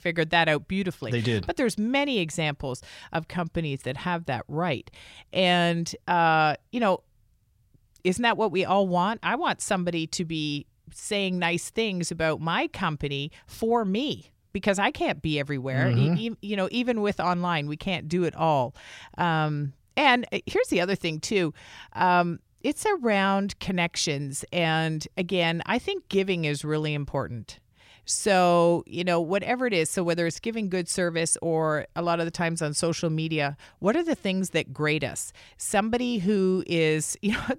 figured that out beautifully. They did. But there's many examples of companies that have that right. And uh, you know, isn't that what we all want? I want somebody to be saying nice things about my company for me because I can't be everywhere, mm-hmm. e- e- you know, even with online, we can't do it all. Um, and here's the other thing too. Um, it's around connections. And again, I think giving is really important. So, you know, whatever it is, so whether it's giving good service or a lot of the times on social media, what are the things that grade us? Somebody who is, you know,